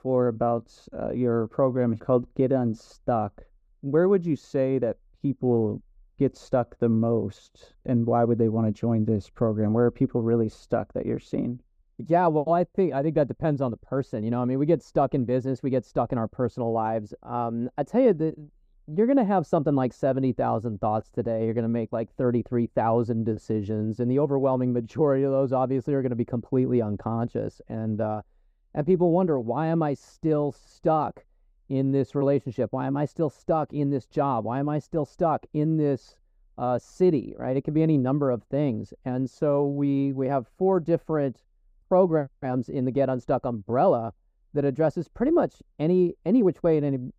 about uh, your program called get unstuck where would you say that people get stuck the most and why would they want to join this program where are people really stuck that you're seeing yeah, well, I think I think that depends on the person, you know. I mean, we get stuck in business, we get stuck in our personal lives. Um, I tell you that you're going to have something like seventy thousand thoughts today. You're going to make like thirty three thousand decisions, and the overwhelming majority of those obviously are going to be completely unconscious. And uh, and people wonder why am I still stuck in this relationship? Why am I still stuck in this job? Why am I still stuck in this uh, city? Right? It can be any number of things. And so we we have four different Programs in the Get Unstuck umbrella that addresses pretty much any any which way in any